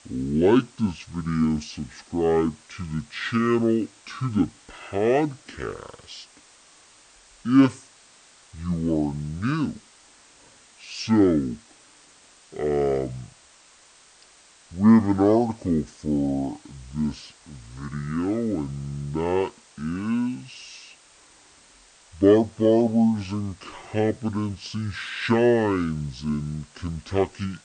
like this video, subscribe to the channel, to the podcast, if. You are new. So, um, we have an article for this video, and that is Bart Barber's Incompetency Shines in Kentucky